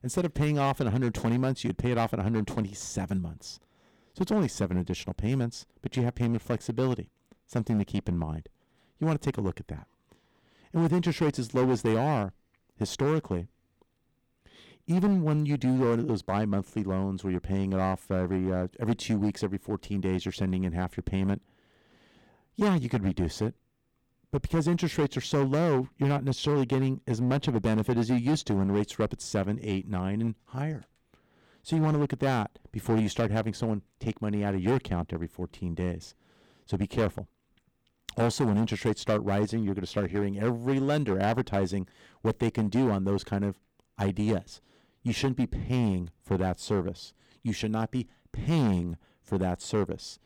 instead of paying off in 120 months, you'd pay it off in 127 months. So, it's only seven additional payments, but you have payment flexibility, something to keep in mind. You want to take a look at that. And with interest rates as low as they are historically, even when you do those bi monthly loans where you're paying it off every, uh, every two weeks, every 14 days, you're sending in half your payment, yeah, you could reduce it. But because interest rates are so low, you're not necessarily getting as much of a benefit as you used to when rates were up at seven, eight, nine, and higher. So, you want to look at that before you start having someone take money out of your account every 14 days. So, be careful. Also, when interest rates start rising, you're going to start hearing every lender advertising what they can do on those kind of ideas. You shouldn't be paying for that service. You should not be paying for that service.